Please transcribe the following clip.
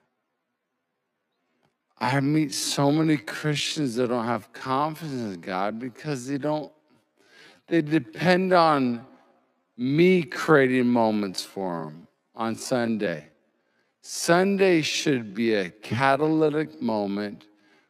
I meet so many Christians that don't have confidence in God because they don't they depend on me creating moments for them on Sunday. Sunday should be a catalytic moment